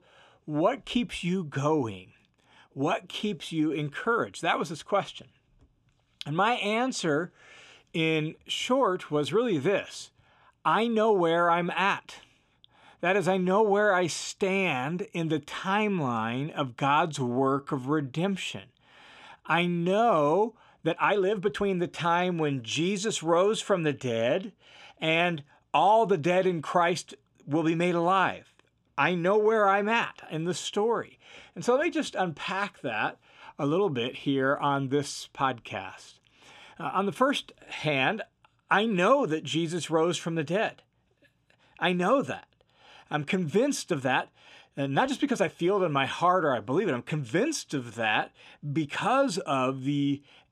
what keeps you going? What keeps you encouraged? That was his question. And my answer in short was really this I know where I'm at. That is, I know where I stand in the timeline of God's work of redemption. I know that I live between the time when Jesus rose from the dead and all the dead in Christ will be made alive. I know where I'm at in the story. And so let me just unpack that a little bit here on this podcast. Uh, on the first hand, I know that Jesus rose from the dead. I know that. I'm convinced of that, and not just because I feel it in my heart or I believe it. I'm convinced of that because of the